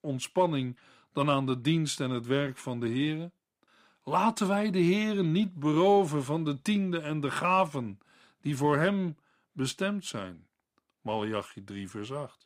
ontspanning dan aan de dienst en het werk van de Heeren? Laten wij de Heeren niet beroven van de tiende en de gaven die voor hem bestemd zijn? Malachie 3, vers 8.